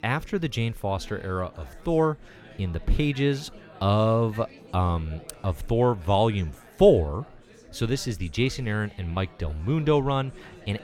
after the Jane Foster era of Thor in the pages of um, of Thor volume four. So this is the Jason Aaron and Mike Del Mundo run. And